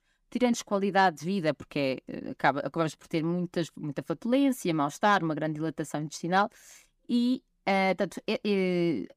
Tirando qualidade de vida, porque acabamos por ter muitas, muita fatulência, mal-estar, uma grande dilatação intestinal, e, uh, tanto, e, e